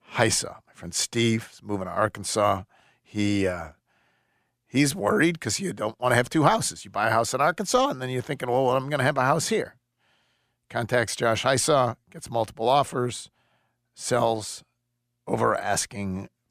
Hyssaw? My friend Steve is moving to Arkansas. He uh, He's worried because you don't want to have two houses. You buy a house in Arkansas and then you're thinking, well, well I'm going to have a house here. Contacts Josh Hyssaw, gets multiple offers, sells. Over asking